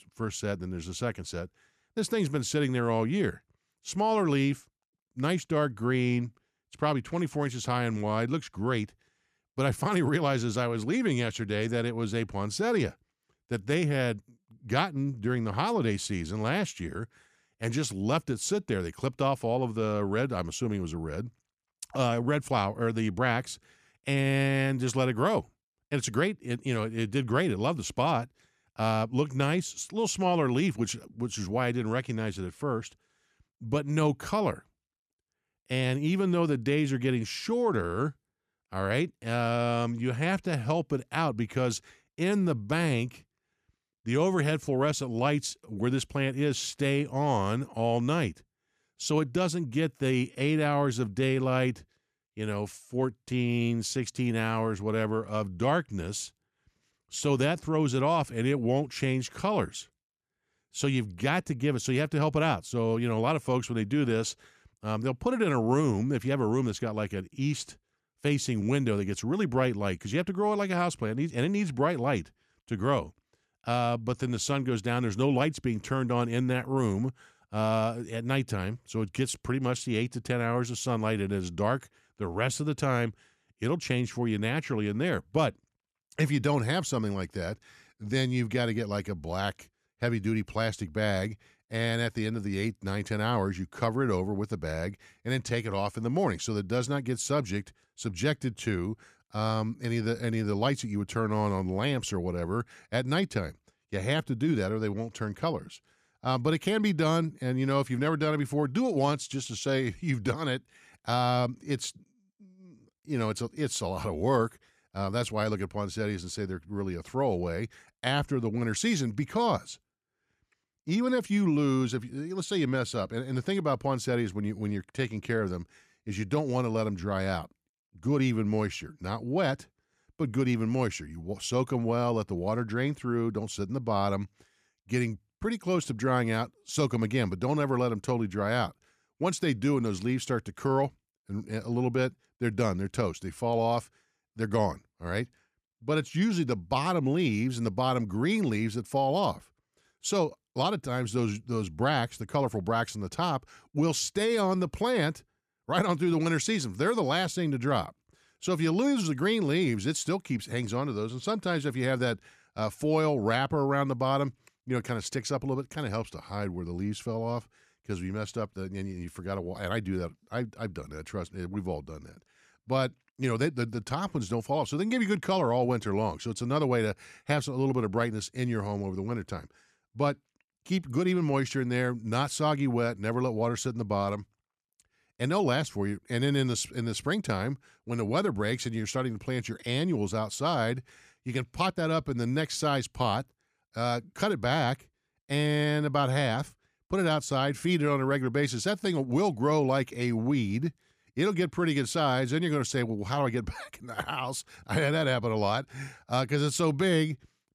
first set then there's a the second set this thing's been sitting there all year smaller leaf nice dark green it's probably 24 inches high and wide looks great but I finally realized as I was leaving yesterday that it was a poinsettia. That they had gotten during the holiday season last year, and just left it sit there. They clipped off all of the red. I'm assuming it was a red, uh, red flower or the bracts, and just let it grow. And it's a great. It, you know, it did great. It loved the spot. Uh, looked nice. It's a Little smaller leaf, which which is why I didn't recognize it at first. But no color. And even though the days are getting shorter, all right, um, you have to help it out because in the bank the overhead fluorescent lights where this plant is stay on all night so it doesn't get the eight hours of daylight you know 14 16 hours whatever of darkness so that throws it off and it won't change colors so you've got to give it so you have to help it out so you know a lot of folks when they do this um, they'll put it in a room if you have a room that's got like an east facing window that gets really bright light because you have to grow it like a house plant needs and it needs bright light to grow uh, but then the sun goes down. There's no lights being turned on in that room uh, at nighttime, so it gets pretty much the eight to ten hours of sunlight. and It is dark the rest of the time. It'll change for you naturally in there. But if you don't have something like that, then you've got to get like a black, heavy duty plastic bag. And at the end of the eight, nine, ten hours, you cover it over with a bag and then take it off in the morning, so that it does not get subject subjected to um, any of the any of the lights that you would turn on on lamps or whatever at nighttime, you have to do that, or they won't turn colors. Uh, but it can be done, and you know if you've never done it before, do it once just to say you've done it. Um, it's you know it's a, it's a lot of work. Uh, that's why I look at poinsettias and say they're really a throwaway after the winter season because even if you lose, if you, let's say you mess up, and, and the thing about poinsettias when you when you're taking care of them is you don't want to let them dry out. Good even moisture, not wet, but good even moisture. You soak them well, let the water drain through. Don't sit in the bottom. Getting pretty close to drying out, soak them again. But don't ever let them totally dry out. Once they do, and those leaves start to curl and a little bit, they're done. They're toast. They fall off. They're gone. All right. But it's usually the bottom leaves and the bottom green leaves that fall off. So a lot of times, those those bracts, the colorful bracts on the top, will stay on the plant right on through the winter season they're the last thing to drop so if you lose the green leaves it still keeps hangs on to those and sometimes if you have that uh, foil wrapper around the bottom you know it kind of sticks up a little bit kind of helps to hide where the leaves fell off because we messed up the, and you forgot why and i do that I, i've done that trust me we've all done that but you know they, the, the top ones don't fall off so they can give you good color all winter long so it's another way to have some, a little bit of brightness in your home over the wintertime but keep good even moisture in there not soggy wet never let water sit in the bottom and they'll last for you. And then in the in the springtime, when the weather breaks and you're starting to plant your annuals outside, you can pot that up in the next size pot, uh, cut it back, and about half. Put it outside, feed it on a regular basis. That thing will grow like a weed. It'll get pretty good size. Then you're going to say, "Well, how do I get back in the house?" I had that happen a lot because uh, it's so big.